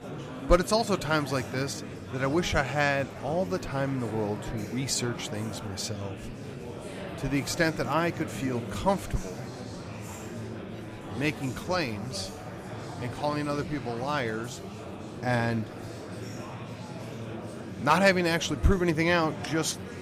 But it's also times like this that I wish I had all the time in the world to research things myself to the extent that I could feel comfortable making claims and calling other people liars and not having to actually prove anything out just